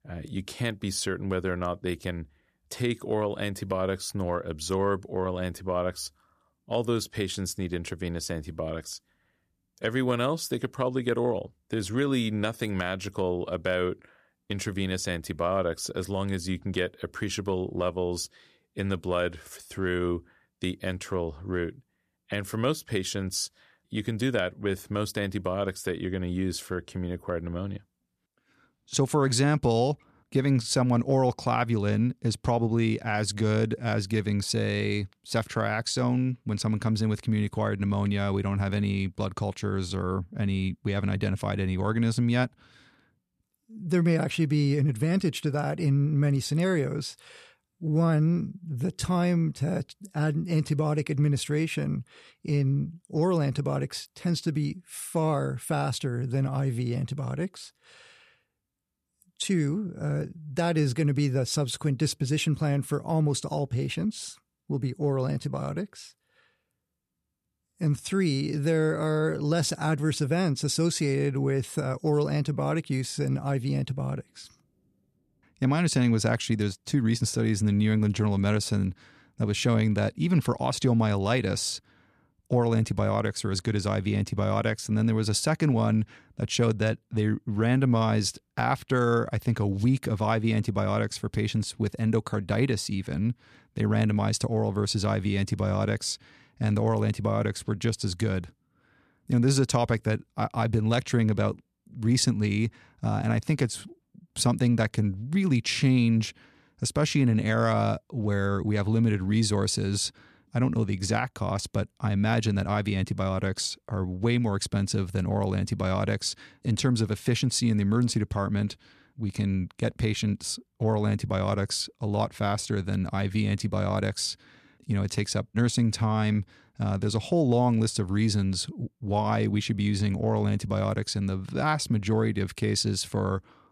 uh, you can't be certain whether or not they can take oral antibiotics nor absorb oral antibiotics all those patients need intravenous antibiotics everyone else they could probably get oral there's really nothing magical about intravenous antibiotics as long as you can get appreciable levels in the blood through the enteral route and for most patients you can do that with most antibiotics that you're going to use for community acquired pneumonia so for example, giving someone oral clavulin is probably as good as giving, say, ceftriaxone when someone comes in with community-acquired pneumonia. We don't have any blood cultures or any we haven't identified any organism yet. There may actually be an advantage to that in many scenarios. One, the time to add antibiotic administration in oral antibiotics tends to be far faster than IV antibiotics. Two, uh, that is going to be the subsequent disposition plan for almost all patients will be oral antibiotics. And three, there are less adverse events associated with uh, oral antibiotic use than IV antibiotics. And yeah, my understanding was actually there's two recent studies in the New England Journal of Medicine that was showing that even for osteomyelitis, Oral antibiotics are as good as IV antibiotics. And then there was a second one that showed that they randomized after, I think, a week of IV antibiotics for patients with endocarditis, even. They randomized to oral versus IV antibiotics, and the oral antibiotics were just as good. You know, this is a topic that I, I've been lecturing about recently, uh, and I think it's something that can really change, especially in an era where we have limited resources i don't know the exact cost, but i imagine that iv antibiotics are way more expensive than oral antibiotics in terms of efficiency in the emergency department. we can get patients oral antibiotics a lot faster than iv antibiotics. you know, it takes up nursing time. Uh, there's a whole long list of reasons why we should be using oral antibiotics in the vast majority of cases for